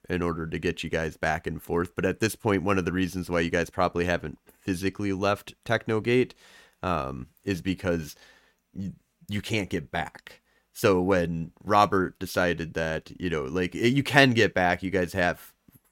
in order to get you guys back and forth. But at this point, one of the reasons why you guys probably haven't physically left Technogate um, is because you, you can't get back. So, when Robert decided that, you know, like you can get back, you guys have